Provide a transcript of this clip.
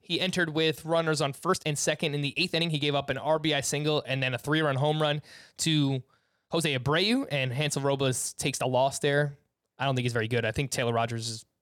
He entered with runners on first and second in the eighth inning. He gave up an RBI single and then a three-run home run to Jose Abreu. And Hansel Robles takes the loss there. I don't think he's very good. I think Taylor Rogers is